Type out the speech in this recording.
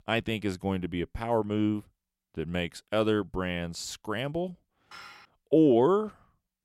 I think is going to be a power move that makes other brands scramble or.